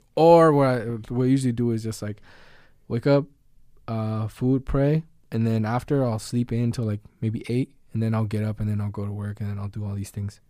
Or what I, what I usually do is just like. Wake up, uh, food, pray, and then after I'll sleep in till like maybe eight, and then I'll get up, and then I'll go to work, and then I'll do all these things.